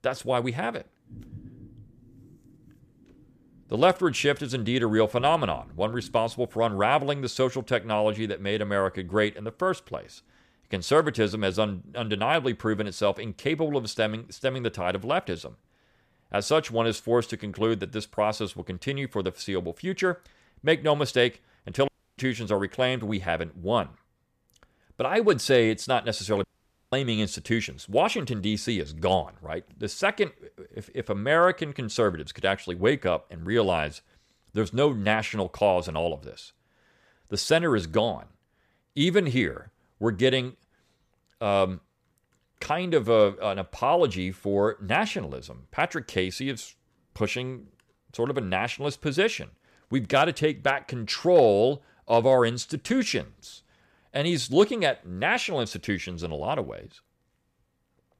That's why we have it. The leftward shift is indeed a real phenomenon, one responsible for unraveling the social technology that made America great in the first place. Conservatism has un- undeniably proven itself incapable of stemming-, stemming the tide of leftism. As such, one is forced to conclude that this process will continue for the foreseeable future. Make no mistake, until institutions are reclaimed, we haven't won. But I would say it's not necessarily reclaiming institutions. Washington, D.C. is gone, right? The second, if, if American conservatives could actually wake up and realize there's no national cause in all of this, the center is gone. Even here, we're getting um, kind of a, an apology for nationalism. Patrick Casey is pushing sort of a nationalist position. We've got to take back control of our institutions. And he's looking at national institutions in a lot of ways.